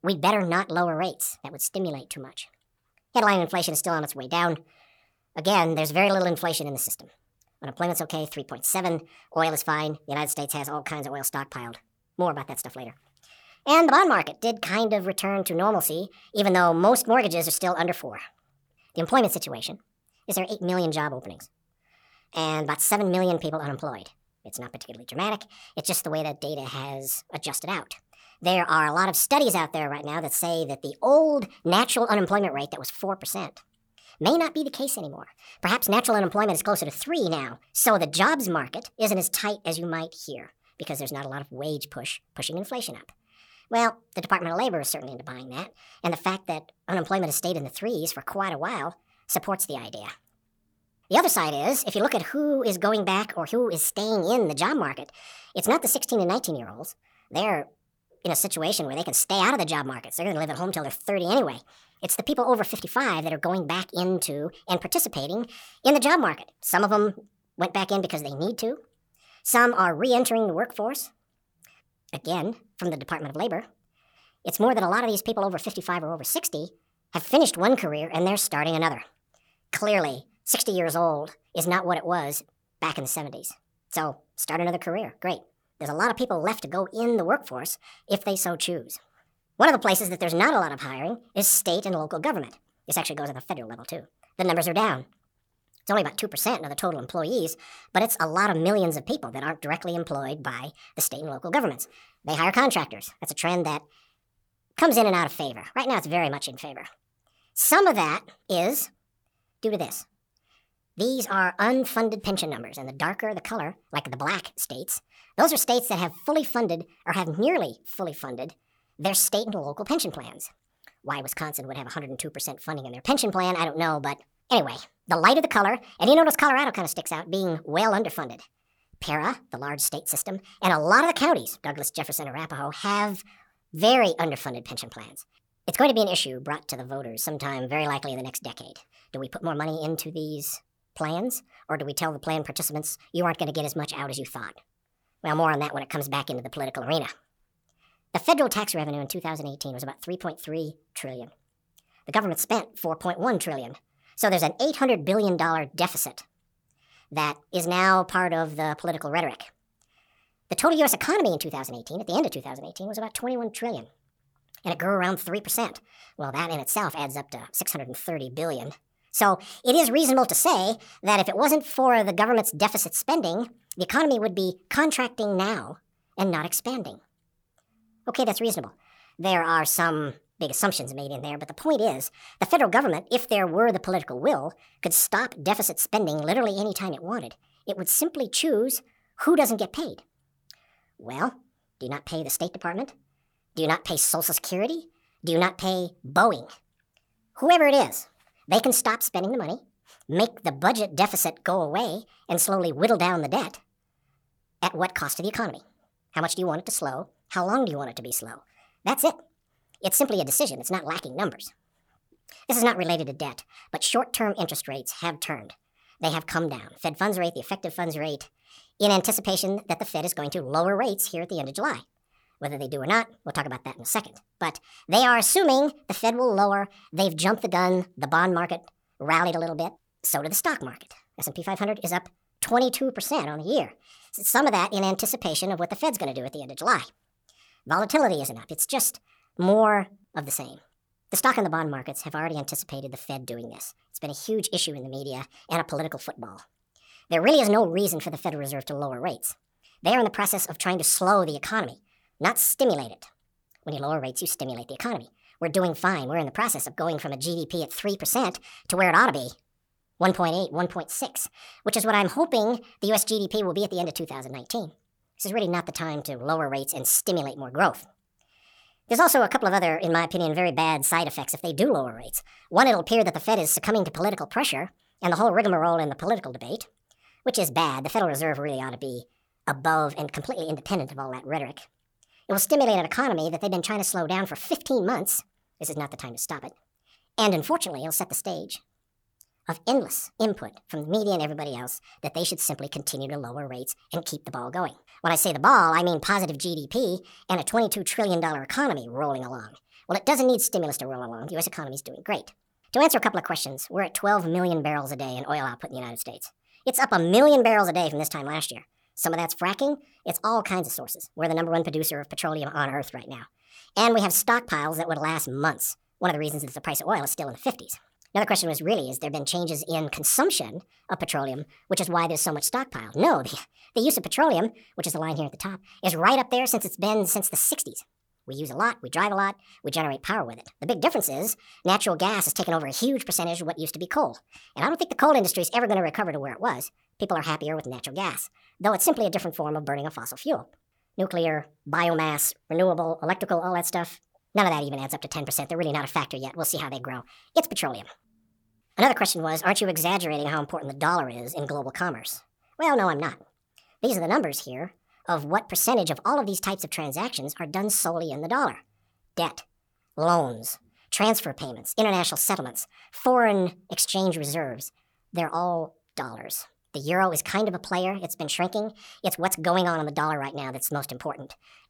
we'd better not lower rates. That would stimulate too much. Headline inflation is still on its way down. Again, there's very little inflation in the system. Unemployment's okay, 3.7. Oil is fine. The United States has all kinds of oil stockpiled. More about that stuff later. And the bond market did kind of return to normalcy, even though most mortgages are still under four. The employment situation is there are eight million job openings and about seven million people unemployed it's not particularly dramatic it's just the way that data has adjusted out there are a lot of studies out there right now that say that the old natural unemployment rate that was 4% may not be the case anymore perhaps natural unemployment is closer to 3 now so the jobs market isn't as tight as you might hear because there's not a lot of wage push pushing inflation up well the Department of Labor is certainly into buying that. And the fact that unemployment has stayed in the threes for quite a while supports the idea. The other side is if you look at who is going back or who is staying in the job market, it's not the 16 and 19 year olds. They're in a situation where they can stay out of the job markets. So they're going to live at home until they're 30 anyway. It's the people over 55 that are going back into and participating in the job market. Some of them went back in because they need to. Some are re entering the workforce, again, from the Department of Labor. It's more that a lot of these people over 55 or over 60 have finished one career and they're starting another. Clearly, 60 years old. Is not what it was back in the 70s. So start another career, great. There's a lot of people left to go in the workforce if they so choose. One of the places that there's not a lot of hiring is state and local government. This actually goes at the federal level, too. The numbers are down, it's only about 2% of the total employees. But it's a lot of millions of people that aren't directly employed by the state and local governments. They hire contractors. That's a trend that comes in and out of favor. Right now, it's very much in favor. Some of that is due to this these are unfunded pension numbers, and the darker the color, like the black states, those are states that have fully funded. Or have nearly fully funded their state and local pension plans. Why Wisconsin would have 102% funding in their pension plan, I don't know. But anyway, the lighter the color, and you notice Colorado kind of sticks out being well underfunded. Para, the large state system, and a lot of the counties Douglas, Jefferson, Arapaho have very underfunded pension plans. It's going to be an issue brought to the voters sometime very likely in the next decade. Do we put more money into these plans or do we tell the plan participants you aren't going to get as much out as you thought? Well, more on that when it comes back into the political arena. The federal tax revenue in 2018 was about 3.3 trillion. The government spent 4.1 trillion. So, there's an $800 billion deficit that is now part of the political rhetoric. The total U.S. economy in 2018, at the end of 2018, was about 21 trillion. And it grew around 3%. Well, that in itself adds up to $630 billion. So, it is reasonable to say that if it wasn't for the government's deficit spending, the economy would be contracting now and not expanding. OK, that's reasonable. There are some big assumptions made in there, but the point is, the federal government, if there were the political will, could stop deficit spending literally time it wanted. It would simply choose who doesn't get paid. Well, do you not pay the State Department? Do you not pay Social Security? Do you not pay Boeing? Whoever it is, they can stop spending the money, make the budget deficit go away, and slowly whittle down the debt. At what cost to the economy? How much do you want it to slow? How long do you want it to be slow? That's it. It's simply a decision. It's not lacking numbers. This is not related to debt but short-term interest rates have turned they have come down fed funds rate the effective funds rate in anticipation that the fed is going to lower rates here at the end of july whether they do or not we'll talk about that in a second but they are assuming the fed will lower they've jumped the gun the bond market rallied a little bit so did the stock market s&p 500 is up 22% on the year. Some of that in anticipation of what the Fed's going to do at the end of July. Volatility isn't up, it's just more of the same. The stock and the bond markets have already anticipated the Fed doing this. It's been a huge issue in the media and a political football. There really is no reason for the Federal Reserve to lower rates. They are in the process of trying to slow the economy. Not stimulate it. When you lower rates, you stimulate the economy. We're doing fine. We're in the process of going from a GDP at 3% to where it ought to be 1.8, 1.6, which is what I'm hoping the US GDP will be at the end of 2019. This is really not the time to lower rates and stimulate more growth. There's also a couple of other, in my opinion, very bad side effects if they do lower rates. One, it'll appear that the Fed is succumbing to political pressure and the whole rigmarole in the political debate, which is bad. The Federal Reserve really ought to be above and completely independent of all that rhetoric. It will stimulate an economy that they've been trying to slow down for 15 months. This is not the time to stop it. And unfortunately, it'll set the stage of endless input from the media and everybody else that they should simply continue to lower rates and keep the ball going. When I say the ball, I mean positive GDP and a 22 trillion dollar economy rolling along. Well, it doesn't need stimulus to roll along. The US economy's doing great. To answer a couple of questions, we're at 12 million barrels a day in oil output in the United States. It's up a million barrels a day from this time last year. Some of that's fracking, it's all kinds of sources. We're the number one producer of petroleum on earth right now. And we have stockpiles that would last months. One of the reasons that the price of oil is still in the 50s. Another question was really, is there been changes in consumption of petroleum, which is why there's so much stockpile? No, the, the use of petroleum, which is the line here at the top, is right up there since it's been since the 60s. We use a lot, we drive a lot, we generate power with it. The big difference is natural gas has taken over a huge percentage of what used to be coal. And I don't think the coal industry is ever going to recover to where it was. People are happier with natural gas, though it's simply a different form of burning a fossil fuel. Nuclear, biomass, renewable, electrical, all that stuff none of that even adds up to 10%. They're really not a factor yet. We'll see how they grow. It's petroleum. Another question was Aren't you exaggerating how important the dollar is in global commerce? Well, no, I'm not. These are the numbers here of what percentage of all of these types of transactions are done solely in the dollar debt, loans, transfer payments, international settlements, foreign exchange reserves. They're all dollars. The euro is kind of a player. It's been shrinking. It's what's going on on the dollar right now that's most important.